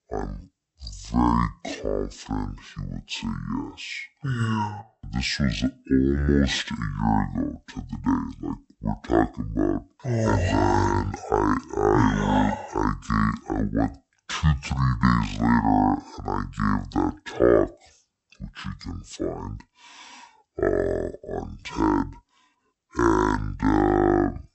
I'm very confident he would say yes. Yeah, this was almost a year ago to the day. Like we're talking about, oh, and then I I, yeah. w- I gave I went two three days later and I gave that talk which you can find uh, on TED and